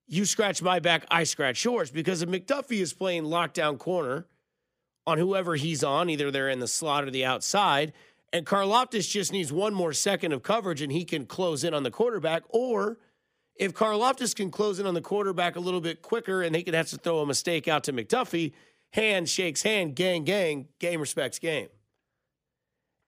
you scratch my back i scratch yours because if mcduffie is playing lockdown corner on whoever he's on either they're in the slot or the outside and karloftis just needs one more second of coverage and he can close in on the quarterback or if karloftis can close in on the quarterback a little bit quicker and he can have to throw a mistake out to mcduffie hand shakes hand gang gang game respects game